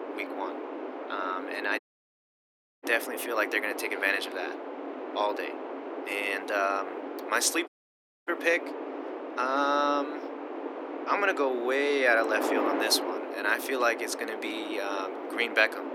week one. Um, and I definitely feel like they're gonna take advantage of that all day. And um, my sleeper pick, um, I'm gonna go way out of left field on this one. And I feel like it's gonna be um, Green Beckham